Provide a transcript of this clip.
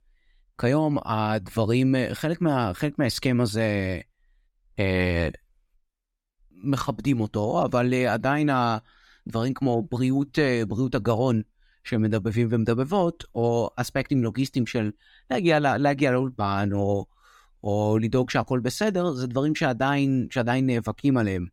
כיום הדברים, חלק מההסכם הזה eh, מכבדים אותו, אבל עדיין... ה, דברים כמו בריאות, בריאות הגרון שמדבבים ומדבבות, או אספקטים לוגיסטיים של להגיע, לה, להגיע לאולפן, או, או לדאוג שהכול בסדר, זה דברים שעדיין, שעדיין נאבקים עליהם.